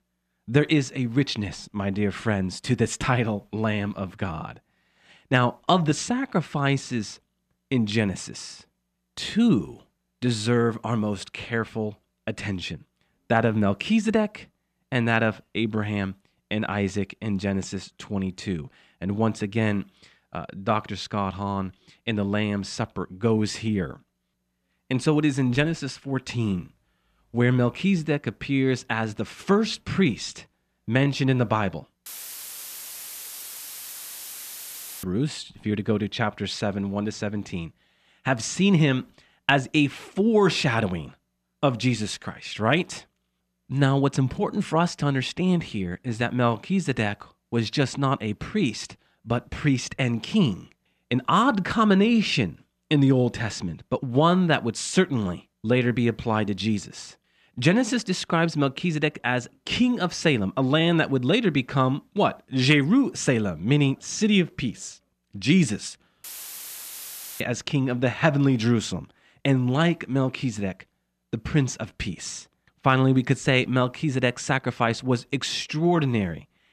There is a richness, my dear friends, to this title, Lamb of God. Now, of the sacrifices in Genesis, two deserve our most careful attention that of Melchizedek and that of Abraham and Isaac in Genesis 22. And once again, uh, Dr. Scott Hahn in the Lamb's Supper goes here. And so it is in Genesis 14 where Melchizedek appears as the first priest mentioned in the Bible. Hebrews, if you were to go to chapter 7, 1 to 17, have seen him as a foreshadowing of Jesus Christ, right? Now, what's important for us to understand here is that Melchizedek was just not a priest, but priest and king, an odd combination. In the Old Testament, but one that would certainly later be applied to Jesus. Genesis describes Melchizedek as King of Salem, a land that would later become what? Jerusalem, meaning City of Peace. Jesus as King of the heavenly Jerusalem, and like Melchizedek, the Prince of Peace. Finally, we could say Melchizedek's sacrifice was extraordinary